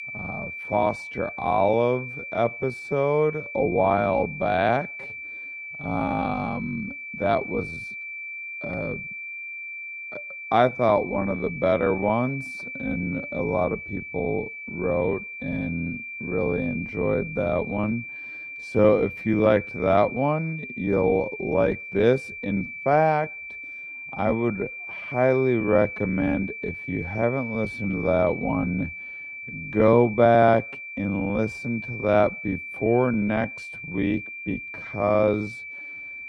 uh, Foster Olive episode a while back. Um, that was, uh, I thought, one of the better ones, and a lot of people wrote and really enjoyed that one. So, if you liked that one, you'll like this. In fact, I would highly recommend if you haven't listened to that one, go back and listen to that before next week because